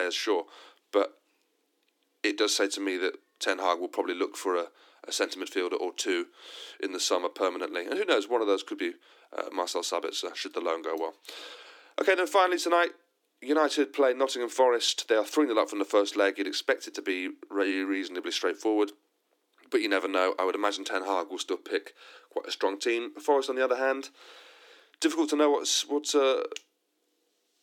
sure, but it does say to me that Ten Hag will probably look for a, a centre midfielder or two in the summer permanently. And who knows, one of those could be uh, Marcel Sabitz, uh, should the loan go well. Okay, then finally tonight, United play Nottingham Forest. They are 3 the up from the first leg. You'd expect it to be reasonably straightforward. But you never know. I would imagine Ten Hag will still pick quite a strong team. Forest, on the other hand, difficult to know what's what. Uh,